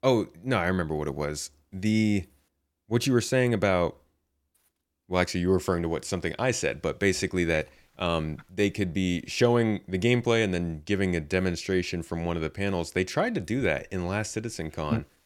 Oh no, I remember what it was. The what you were saying about well actually you're referring to what something i said but basically that um, they could be showing the gameplay and then giving a demonstration from one of the panels they tried to do that in last citizen con mm.